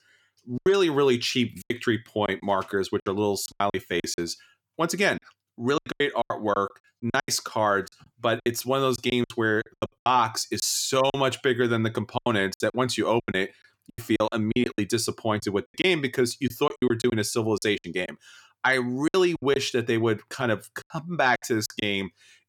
Really, really cheap victory point markers, which are little smiley faces. Once again, really great artwork, nice cards, but it's one of those games where the box is so much bigger than the components that once you open it, you feel immediately disappointed with the game because you thought you were doing a civilization game. I really wish that they would kind of come back to this game,